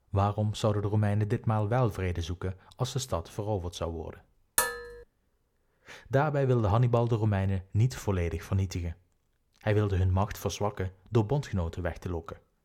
Waarom zouden de Romeinen ditmaal wel vrede zoeken als de stad veroverd zou worden? Daarbij wilde Hannibal de Romeinen niet volledig vernietigen. Hij wilde hun macht verzwakken door bondgenoten weg te lokken.